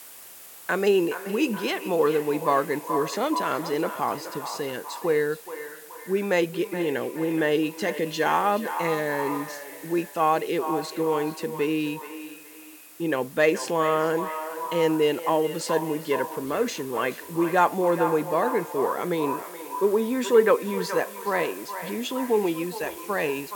I mean, we get more than we bargain for sometimes in a positive sense, where we may get, you know, we may take a job and we thought it was going to be, you know, baseline and then all of a sudden we get a promotion like we got more than we bargained for i mean but we usually don't use that phrase usually when we use that phrase